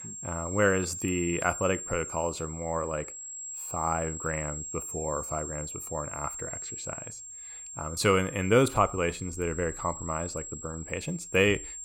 uh, whereas the athletic protocols are more like five grams before, five grams before and after exercise. Um, so in, in those populations that are very compromised, like the burn patients, they